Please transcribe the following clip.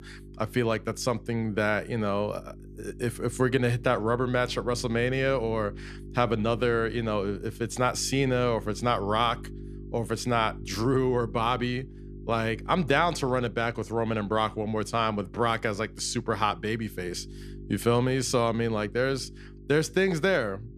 I feel like that's something that you know, if if we're gonna hit that rubber match at WrestleMania or have another, you know, if it's not Cena or if it's not Rock or if it's not Drew or Bobby, like I'm down to run it back with Roman and Brock one more time with Brock as like the super hot baby face. You feel me? So I mean, like there's there's things there.